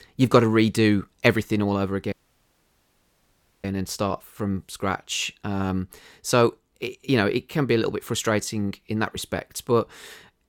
you've got to redo everything all over again and start from scratch. Um, so it, you know it can be a little bit frustrating in that respect but